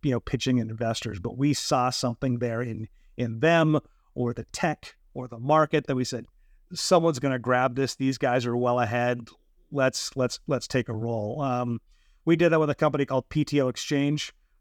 know pitching investors, but we saw something there in in them or the tech or the market that we said, someone's going to grab this. These guys are well ahead. Let's let's let's take a roll. Um, we did that with a company called PTO Exchange.